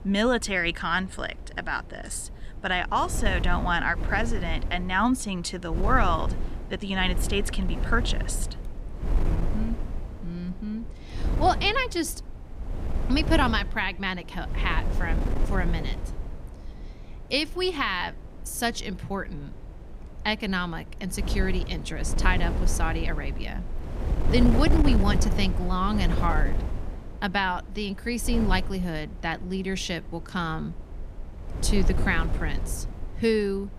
military conflict about this, but I also don't want our president announcing to the world that the United States can be purchased. hmm. hmm. Well, and I just let me put on my pragmatic hat for a, for a minute. If we have such important economic and security interests tied up with Saudi Arabia, then wouldn't we want to think long and hard about the increasing likelihood that leadership will come to the crown prince who